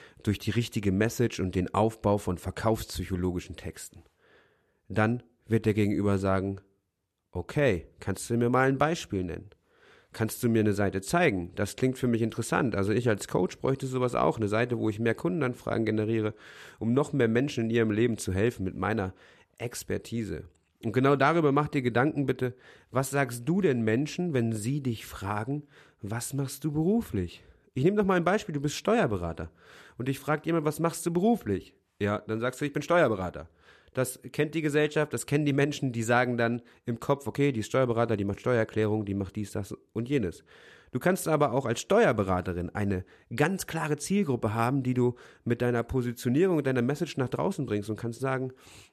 durch die richtige Message und den Aufbau von verkaufspsychologischen Texten. Dann wird der Gegenüber sagen, okay, kannst du mir mal ein Beispiel nennen? Kannst du mir eine Seite zeigen? Das klingt für mich interessant. Also ich als Coach bräuchte sowas auch. Eine Seite, wo ich mehr Kundenanfragen generiere, um noch mehr Menschen in ihrem Leben zu helfen mit meiner Expertise. Und genau darüber mach dir Gedanken bitte. Was sagst du denn Menschen, wenn sie dich fragen, was machst du beruflich? Ich nehme doch mal ein Beispiel. Du bist Steuerberater und ich frage jemand, was machst du beruflich? Ja, dann sagst du, ich bin Steuerberater. Das kennt die Gesellschaft, das kennen die Menschen, die sagen dann im Kopf, okay, die Steuerberater, die macht Steuererklärung, die macht dies, das und jenes. Du kannst aber auch als Steuerberaterin eine ganz klare Zielgruppe haben, die du mit deiner Positionierung und deiner Message nach draußen bringst und kannst sagen,